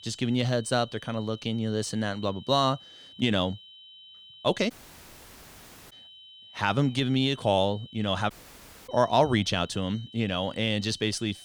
just giving you a heads up they're kind of looking you this and that and blah blah blah you know okay have them give me a call, you know, have or I'll reach out to them, you know, and just basically